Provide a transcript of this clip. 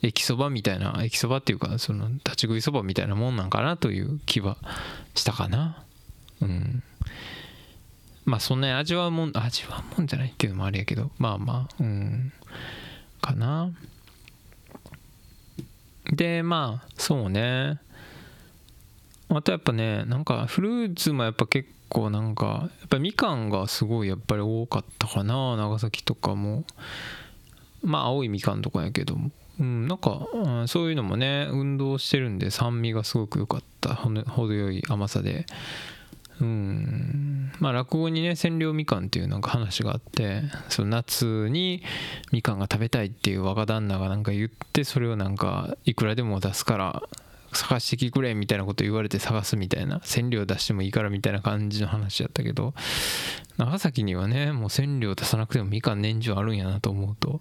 駅そばみたいな駅そばっていうかその立ち食いそばみたいなもんなんかなという気はしたかなうんまあそんなに味わうもん味わうもんじゃないっていうのもあるやけどまあまあうんかなでまあそうねまたやっぱねなんかフルーツもやっぱ結構なんかやっぱみかんがすごいやっぱり多かったかな長崎とかもまあ青いみかんとかやけどもうん、なんか、うん、そういうのもね運動してるんで酸味がすごく良かった程、ね、よい甘さでうんまあ落語にね千両みかんっていうなんか話があってその夏にみかんが食べたいっていう若旦那がなんか言ってそれをなんかいくらでも出すから探してきくれみたいなこと言われて探すみたいな千両出してもいいからみたいな感じの話やったけど長崎にはねもう千両出さなくてもみかん年中あるんやなと思うと。